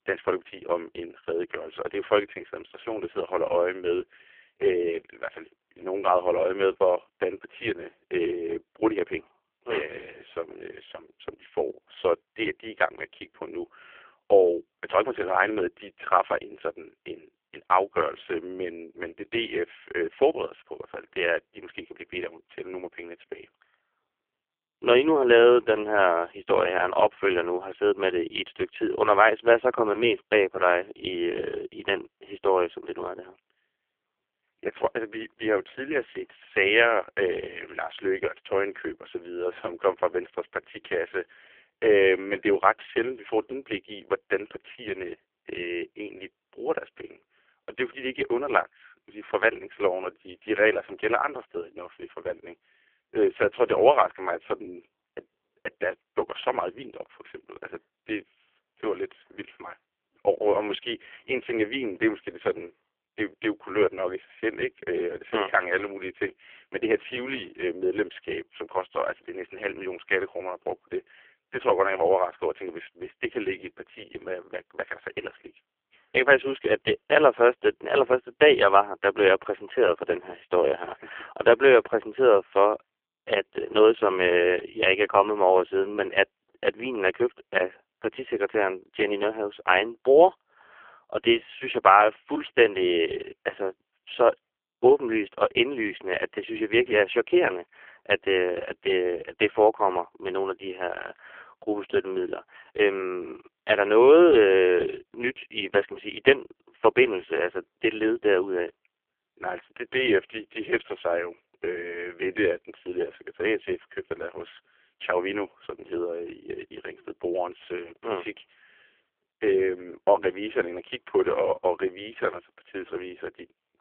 Dansk Folkeparti om en redegørelse. Og det er jo Folketingets administration, der sidder og holder øje med, øh, i hvert fald i nogen grad holder øje med, hvordan partierne øh, bruger de her penge, mm. øh, som, øh, som, som de får. Så det er de i gang med at kigge på nu. Og jeg tror ikke, man skal regne med, at de træffer en sådan en, en afgørelse, men, men det DF øh, forbereder sig på i hvert fald, det er, at de måske kan blive bedre om at betale nogle af pengene tilbage. Når I nu har lavet den her historie her, en opfølger nu, har siddet med det i et stykke tid undervejs, hvad er så kommet mest bag på dig i, i den historie, som det nu er det her? Jeg tror, altså, vi, vi har jo tidligere set sager, øh, Lars Løkke og tøjenkøb og så videre, som kom fra Venstres partikasse, øh, men det er jo ret sjældent, vi får et indblik i, hvordan partierne øh, egentlig bruger deres penge. Og det er jo, fordi de ikke er underlagt man sige, forvaltningsloven og de, de, regler, som gælder andre steder i den offentlige forvaltning. Øh, så jeg tror, det overrasker mig, at, sådan, at, at, der dukker så meget vin op, for eksempel. Altså, det, det var lidt vildt for mig. Og, og, og måske en ting af vinen, det er måske det sådan, det er, jo, det, er jo kulørt nok i sig selv, ikke? og det sætter ja. Mm. gang alle mulige ting. Men det her Tivoli medlemskab, som koster, altså det er næsten en halv million skattekroner, der på det, det tror jeg godt at jeg var overrasket over. Jeg tænker, hvis, hvis det kan ligge i et parti, hvad, hvad, hvad, kan der så ellers ligge? Jeg kan faktisk huske, at det allerførste, den allerførste dag, jeg var her, der blev jeg præsenteret for den her historie her. Og der blev jeg præsenteret for at noget, som jeg ikke er kommet med over siden, men at, at vinen er købt af partisekretæren Jenny Nørhavs egen bror. Og det synes jeg bare er fuldstændig altså, så åbenlyst og indlysende, at det synes jeg virkelig er chokerende, at, at det, at det forekommer med nogle af de her gruppestøttemidler. Øhm, er der noget øh, nyt i, hvad skal man sige, i den forbindelse, altså det led derud af? Nej, altså det DF, de, de hæfter sig jo øh, ved det, at den tidligere sekretærchef købte der hos Chauvinu, som den hedder i, i Ringsted, borgerens øh, butik, mm. Øhm, og reviserne ind og kigge på det, og, og reviserne, altså partiets reviser, de,